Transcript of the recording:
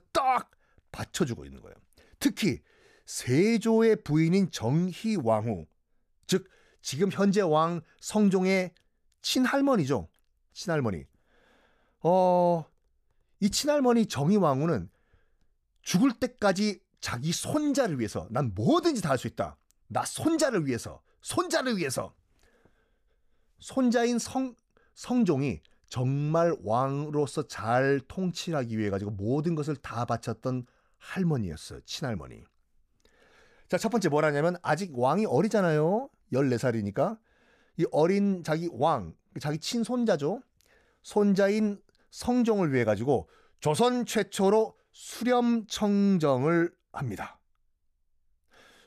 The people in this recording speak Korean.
받쳐주고 있는 거예요. 특히 세조의 부인인 정희 왕후, 즉 지금 현재 왕 성종의 친할머니죠. 친할머니. 어이 친할머니 정희 왕후는 죽을 때까지 자기 손자를 위해서 난 뭐든지 다할수 있다. 나 손자를 위해서, 손자를 위해서 손자인 성... 성종이 정말 왕으로서 잘 통치하기 위해 가지고 모든 것을 다 바쳤던 할머니였어요. 친할머니. 자, 첫 번째 뭐라냐면, 아직 왕이 어리잖아요. 14살이니까. 이 어린 자기 왕, 자기 친손자죠. 손자인 성종을 위해 가지고 조선 최초로 수렴청정을 합니다.